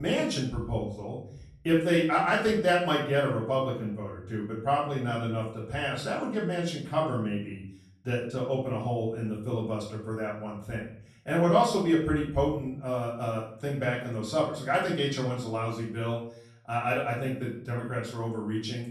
mansion proposal if they I, I think that might get a republican vote or two but probably not enough to pass that would give mansion cover maybe to open a hole in the filibuster for that one thing and it would also be a pretty potent uh, uh, thing back in those suburbs Look, i think hr 1 is a lousy bill uh, I, I think that democrats are overreaching